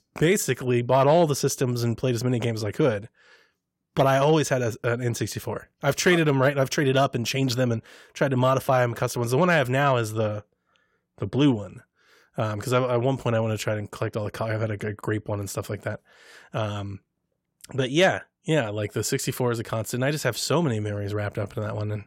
basically bought all the systems and played as many games as I could. But I always had a, an N64. I've traded them right. I've traded up and changed them and tried to modify them, custom ones. The one I have now is the the blue one because um, at one point i want to try and collect all the i've had a, a great one and stuff like that um, but yeah yeah like the 64 is a constant and i just have so many memories wrapped up in that one and